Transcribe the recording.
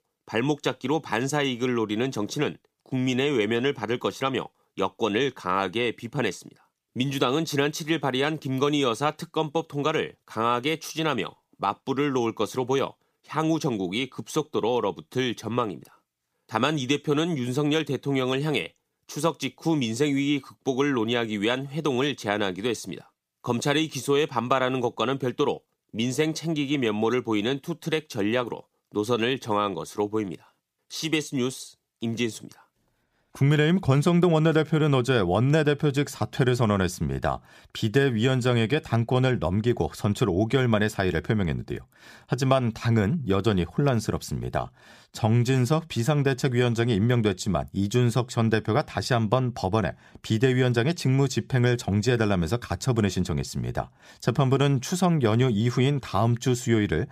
발목 잡기로 반사 이익을 노리는 정치는 국민의 외면을 받을 것이라며 여권을 강하게 비판했습니다. 민주당은 지난 7일 발의한 김건희 여사 특검법 통과를 강하게 추진하며 맞불을 놓을 것으로 보여 향후 전국이 급속도로 얼어붙을 전망입니다. 다만 이 대표는 윤석열 대통령을 향해 추석 직후 민생위기 극복을 논의하기 위한 회동을 제안하기도 했습니다. 검찰의 기소에 반발하는 것과는 별도로 민생 챙기기 면모를 보이는 투트랙 전략으로 노선을 정한 것으로 보입니다. CBS 뉴스 임진수입니다. 국민의힘 권성동 원내대표는 어제 원내대표직 사퇴를 선언했습니다. 비대위원장에게 당권을 넘기고 선출 5개월 만에 사의를 표명했는데요. 하지만 당은 여전히 혼란스럽습니다. 정진석 비상대책위원장이 임명됐지만 이준석 전 대표가 다시 한번 법원에 비대위원장의 직무 집행을 정지해달라면서 가처분을 신청했습니다. 재판부는 추석 연휴 이후인 다음 주 수요일을